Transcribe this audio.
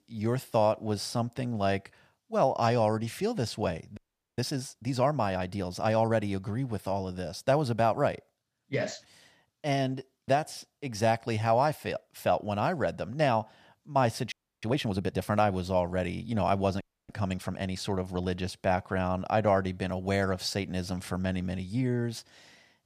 your thought was something like, "Well, I already feel this way. This is these are my ideals. I already agree with all of this." That was about right. Yes. And that's exactly how I fe- felt when I read them. Now, my situation was a bit different. I was already you know, I wasn't coming from any sort of religious background. I'd already been aware of Satanism for many, many years.